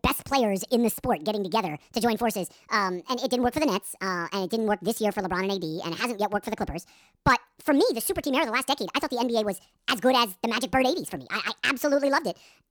best players in the sport getting together to join forces. Um, and it didn't work for the Nets. Uh, and it didn't work this year for LeBron and AD. And it hasn't yet worked for the Clippers. But for me, the super team era of the last decade, I thought the NBA was as good as the Magic Bird 80s for me. I, I absolutely loved it.